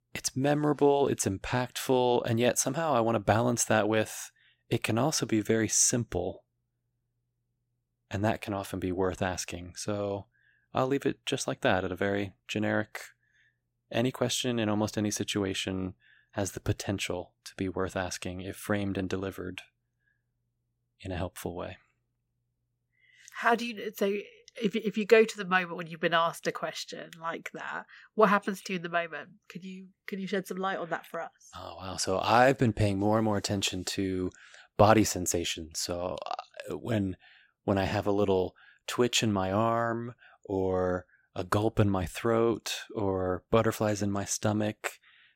It's memorable, it's impactful, and yet somehow I want to balance that with it can also be very simple, and that can often be worth asking. So I'll leave it just like that at a very generic any question in almost any situation has the potential to be worth asking if framed and delivered in a helpful way. How do you say? So- if if you go to the moment when you've been asked a question like that, what happens to you in the moment? Can you can you shed some light on that for us? Oh wow! So I've been paying more and more attention to body sensations. So when when I have a little twitch in my arm or a gulp in my throat or butterflies in my stomach, uh,